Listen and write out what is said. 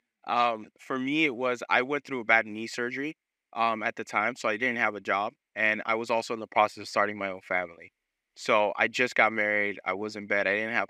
Um, for me, it was I went through a bad knee surgery um, at the time, so I didn't have a job, and I was also in the process of starting my own family so i just got married i was in bed i didn't